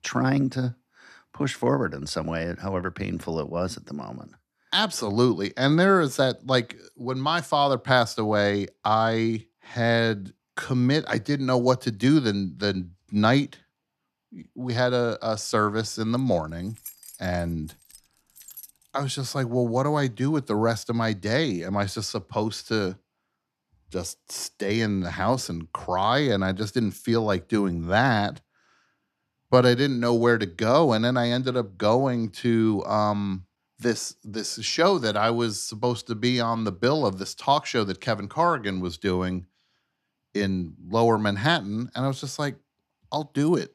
trying to push forward in some way, however painful it was at the moment. Absolutely. And there is that, like, when my father passed away, I had commit. I didn't know what to do then. Then night we had a, a service in the morning and I was just like well what do I do with the rest of my day am I just supposed to just stay in the house and cry and I just didn't feel like doing that but I didn't know where to go and then I ended up going to um, this this show that I was supposed to be on the bill of this talk show that Kevin Corrigan was doing in lower Manhattan and I was just like I'll do it.